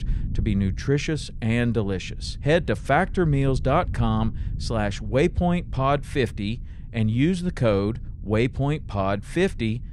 to be nutritious and delicious. Head to FactorMeals.com/waypointpod50 and use the code WaypointPod50